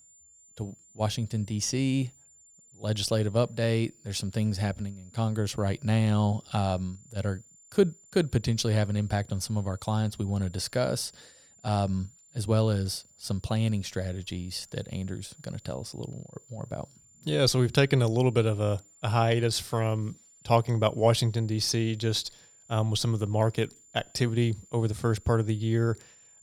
to Washington D.C. legislative update. There's some things happening in Congress right now um, that are could could potentially have an impact on some of our clients. We want to discuss um, as well as some planning strategies that Andrew's going to tell us a little more, more about. Yeah. So we've taken a little bit of a, a hiatus from. Talking about Washington D.C. just um, with some of the market activity over the first part of the year,